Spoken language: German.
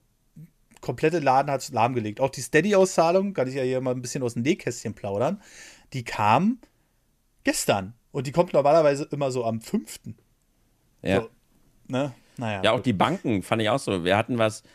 komplette Laden hat es lahmgelegt. Auch die Steady-Auszahlung kann ich ja hier mal ein bisschen aus dem Leckässchen plaudern. Die kam gestern und die kommt normalerweise immer so am 5. Ja. So, ne? naja. Ja, auch die Banken fand ich auch so. Wir hatten was.